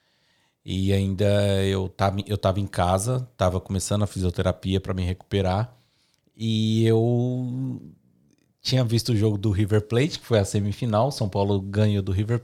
e ainda eu tava eu tava em casa tava começando a fisioterapia para me recuperar e eu tinha visto o jogo do River Plate que foi a semifinal São Paulo ganhou do River